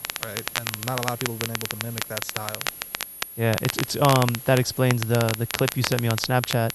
right? And not a lot of people have been able to mimic that style. Yeah, it's it's um that explains the the clip you sent me on Snapchat